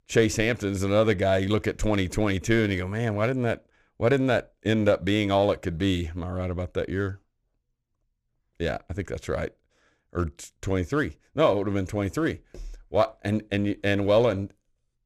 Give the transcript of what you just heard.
Chase Hampton is another guy. You look at 2022, and you go, "Man, why didn't that? Why didn't that end up being all it could be?" Am I right about that year? Yeah, I think that's right. Or 23? No, it would have been 23. What? And and and well, and